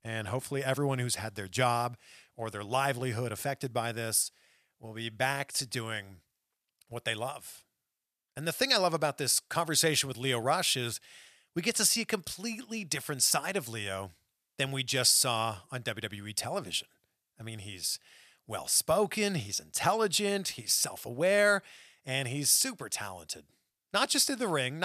And hopefully, everyone who's had their job or their livelihood affected by this will be back to doing what they love. And the thing I love about this conversation with Leo Rush is we get to see a completely different side of Leo than we just saw on WWE television. I mean, he's well spoken, he's intelligent, he's self aware, and he's super talented, not just in the ring,